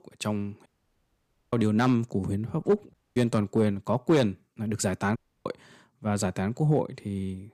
trong hiến theo điều 5 của hiến pháp úc viên toàn quyền có quyền được giải tán hội và giải tán quốc hội thì